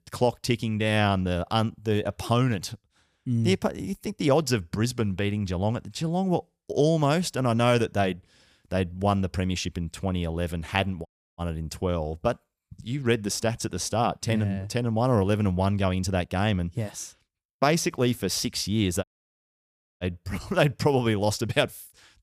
clock ticking down, the, un, the opponent, mm. the, you think the odds of Brisbane beating Geelong at the Geelong were almost, and I know that they they'd won the premiership in 2011, hadn't won it in 12, but. You read the stats at the start 10 yeah. and 10 and 1 or 11 and 1 going into that game and Yes. Basically for 6 years they'd, they'd probably lost about